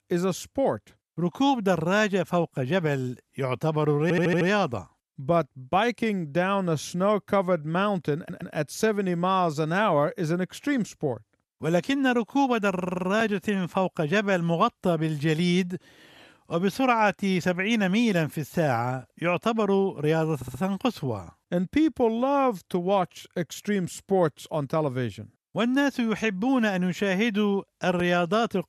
is a sport. ركوب دراجة فوق جبل يعتبر رياضة. But biking down a snow-covered mountain at 70 miles an hour is an extreme sport. ولكن ركوب دراجة فوق جبل مغطى بالجليد بسرعة 70 ميلا في الساعة يعتبر رياضة قصوى. And people love to watch extreme sports on television. والناس يحبون أن يشاهدوا الرياضات